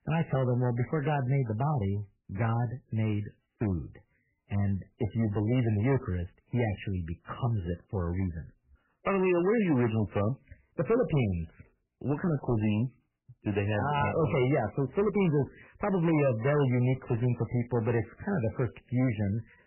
and i tell them well before god made the body god made food and if you believe in the eucharist he actually becomes it for a reason. father leo where are you originally from the philippines what kind of cuisine do they have uh, uh, Okay, like, yeah. So Philippines is probably a very unique cuisine for people, but it's kind of the first fusion,